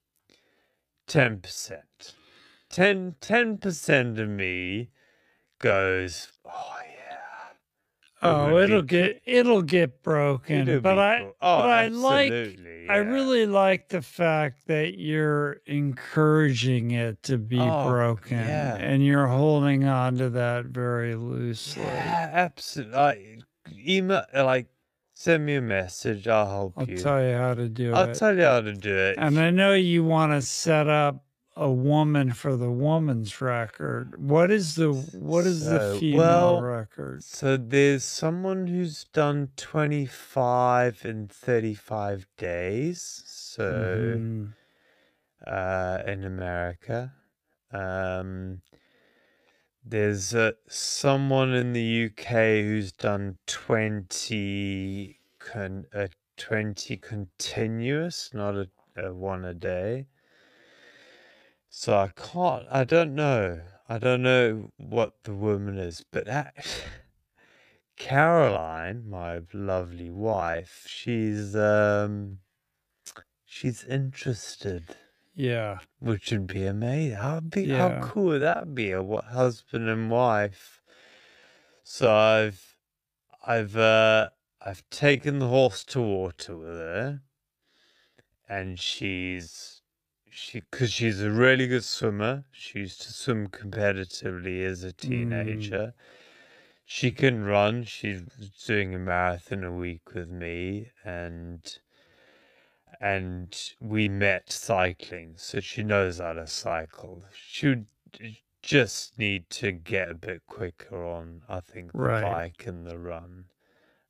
10% Ten, 10% of me goes oh yeah oh it'll be, get it'll get broken it'll but be, i bro- oh, but i like yeah. i really like the fact that you're encouraging it to be oh, broken yeah. and you're holding on to that very loosely yeah, absolutely like, email, like Send me a message. I'll help I'll you. I'll tell you how to do I'll it. I'll tell you how to do it. And I know you want to set up a woman for the woman's record. What is the what is so, the female well, record? So there's someone who's done twenty five and thirty five days. So, mm. uh, in America, um, there's uh, someone in the UK who's done twenty con- uh, twenty continuous, not a, a one a day. So I can't. I don't know. I don't know what the woman is. But actually, Caroline, my lovely wife, she's. Um, She's interested, yeah. Which would be amazing. How, how yeah. cool would that be? A, a husband and wife? So I've, I've, uh, I've taken the horse to water with her, and she's she because she's a really good swimmer. She used to swim competitively as a teenager. Mm. She can run. She's doing a marathon a week with me, and and we met cycling, so she knows how to cycle. She would just need to get a bit quicker on. I think the right. bike and the run,